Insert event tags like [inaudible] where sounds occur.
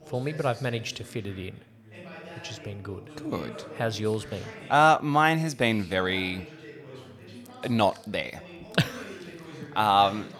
for me, but I've managed to fit it in which has been good good how's yours been uh, mine has been very not there [laughs] um,